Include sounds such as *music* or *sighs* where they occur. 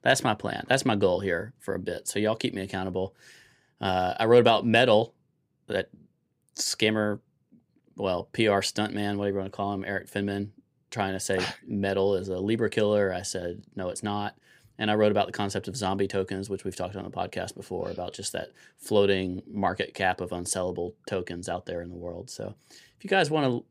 That's my plan. That's my goal here for a bit. So y'all keep me accountable. Uh, I wrote about metal, that scammer, well, PR stuntman, whatever you want to call him, Eric Finman, trying to say *sighs* metal is a Libra killer. I said, no, it's not. And I wrote about the concept of zombie tokens, which we've talked on the podcast before, about just that floating market cap of unsellable tokens out there in the world. So if you guys want to